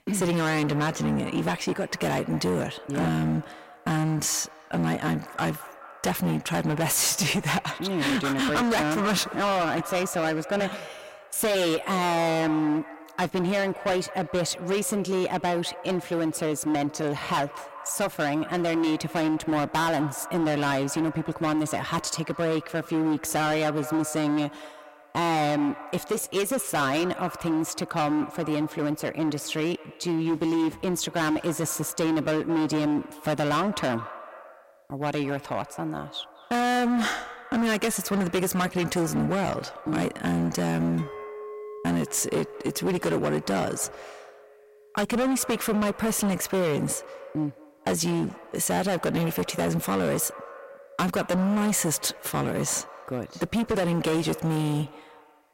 sitting around imagining it. You've actually got to get out and do it. Yeah. Um, and and I, I I've definitely tried my best to do that. Yeah, a I'm wrecked job. from it. Oh, I'd say so. I was gonna say um, I've been hearing quite a bit recently about influencers' mental health suffering and their need to find more balance in their lives. You know, people come on, they say I had to take a break for a few weeks. Sorry, I was missing. Um, if this is a sign of things to come for the influencer industry, do you believe Instagram is a sustainable medium for the long term? Or what are your thoughts on that? Um, I mean I guess it's one of the biggest marketing tools in the world, mm. right? And um, and it's it, it's really good at what it does. I can only speak from my personal experience. Mm. As you said, I've got nearly fifty thousand followers. I've got the nicest followers. Good. The people that engage with me.